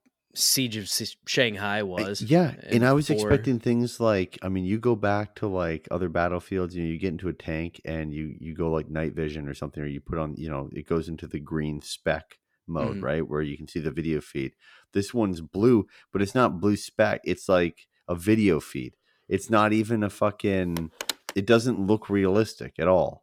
Siege of Shanghai was uh, yeah, and I was before. expecting things like I mean, you go back to like other battlefields, and you get into a tank and you you go like night vision or something, or you put on you know it goes into the green spec mode, mm-hmm. right, where you can see the video feed. This one's blue, but it's not blue spec. It's like a video feed. It's not even a fucking. It doesn't look realistic at all,